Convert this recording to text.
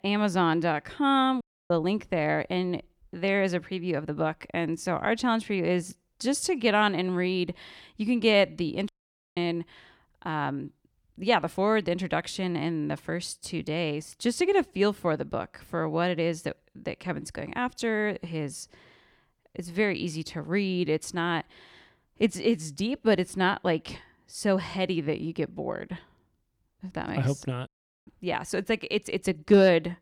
amazon.com we'll the link there and there is a preview of the book and so our challenge for you is just to get on and read you can get the introduction um, yeah the forward the introduction in the first two days just to get a feel for the book for what it is that, that kevin's going after his it's very easy to read it's not it's it's deep but it's not like so heady that you get bored if that makes i hope sense. not yeah so it's like it's it's a good